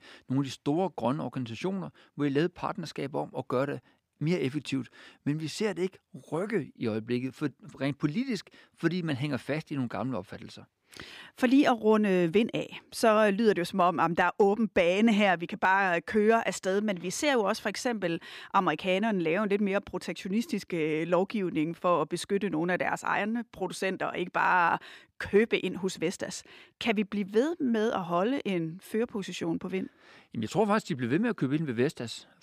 nogle af de store grønne organisationer, hvor vi har lavet partnerskaber om at gøre det mere effektivt. Men vi ser det ikke rykke i øjeblikket, for rent politisk, fordi man hænger fast i nogle gamle opfattelser. For lige at runde vind af, så lyder det jo som om, at der er åben bane her, vi kan bare køre af afsted, men vi ser jo også for eksempel at amerikanerne lave en lidt mere protektionistisk lovgivning for at beskytte nogle af deres egne producenter og ikke bare købe ind hos Vestas. Kan vi blive ved med at holde en førerposition på vind? Jamen, jeg tror faktisk, de bliver ved med at købe ind ved Vestas.